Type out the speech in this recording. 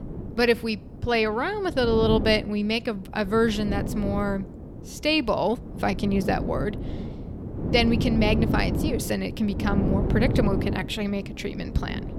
but if we play around with it a little bit and we make a, a version that's more stable if i can use that word then we can magnify its use and it can become more predictable we can actually make a treatment plan